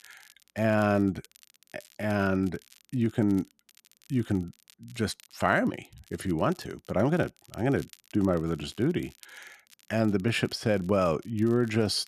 and and you can you can just fire me if you want to but I'm going to I'm going to do my religious duty and the bishop said well you're